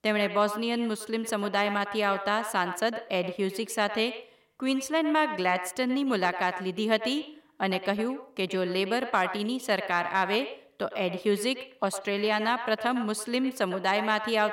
તેમણે બોઝનિયન મુસ્લિમ સમુદાયમાંથી આવતા સાંસદ એડ હ્યુઝિક સાથે ક્વીન્સલેન્ડમાં ગ્લેટસ્ટનની મુલાકાત લીધી હતી અને કહ્યું કે જો લેબર પાર્ટીની સરકાર આવે તો એડહ્યુઝિક ઓસ્ટ્રેલિયાના પ્રથમ મુસ્લિમ સમુદાયમાંથી